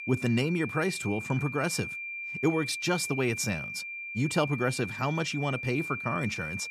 with the Name Your Price tool from Progressive. It works just the way it sounds. You tell Progressive how much you want to pay for car insurance,